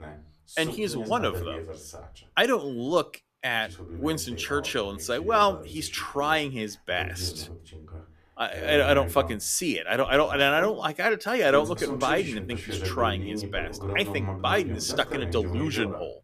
And he's one of them. I don't look at Winston Churchill and say, "Well, he's trying his best." I, I, I don't fucking see it. I don't. I don't. And I don't. I got to tell you, I don't look at Biden and think he's trying his best. I think Biden is stuck in a delusion hole.